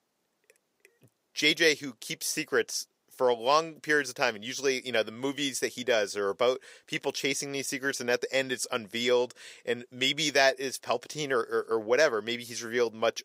JJ, who keeps secrets. For long periods of time, and usually, you know, the movies that he does are about people chasing these secrets, and at the end, it's unveiled. And maybe that is Palpatine or, or, or whatever. Maybe he's revealed much